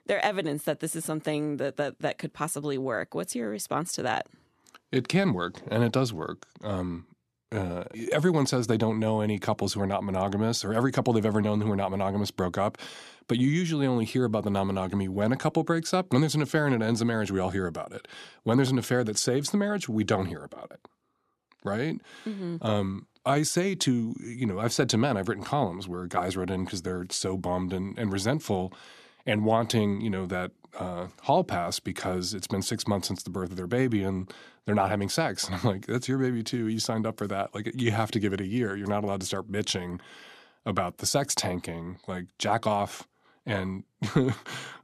their evidence that this is something that that that could possibly work. What's your response to that? It can work and it does work. Um uh, everyone says they don't know any couples who are not monogamous or every couple they've ever known who are not monogamous broke up but you usually only hear about the non-monogamy when a couple breaks up when there's an affair and it ends a marriage we all hear about it when there's an affair that saves the marriage we don't hear about it right mm-hmm. um, i say to you know i've said to men i've written columns where guys wrote in because they're so bummed and, and resentful and wanting, you know, that uh, hall pass because it's been six months since the birth of their baby, and they're not having sex. And I'm like, "That's your baby too. You signed up for that. Like, you have to give it a year. You're not allowed to start bitching about the sex tanking, like jack off, and